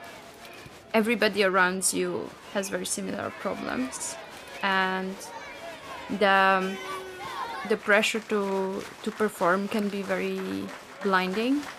everybody around you has very similar problems and the, the pressure to, to perform can be very blinding